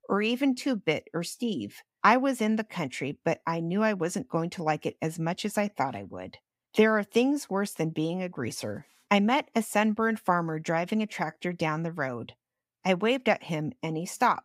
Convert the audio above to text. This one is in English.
or even Two Bit or Steve. I was in the country, but I knew I wasn't going to like it as much as I thought I would. There are things worse than being a greaser. I met a sunburned farmer driving a tractor down the road. I waved at him, and he